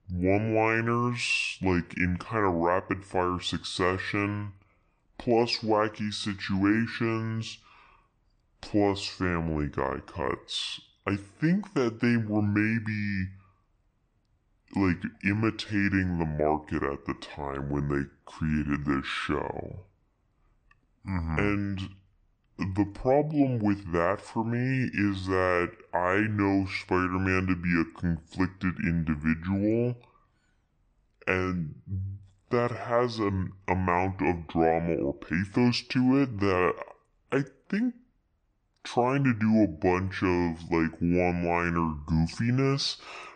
one-liners like in kind of rapid fire succession, plus wacky situations, plus Family Guy cuts. I think that they were maybe like imitating the market at the time when they created this show. Mm-hmm. And the problem with that for me is that I know Spider Man to be a conflicted individual and that has an amount of drama or pathos to it that i think trying to do a bunch of like one-liner goofiness